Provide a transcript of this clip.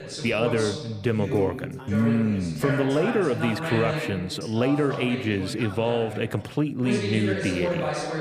the other demogorgon. Mm. From the later of these corruptions, later ages evolved a completely new deity."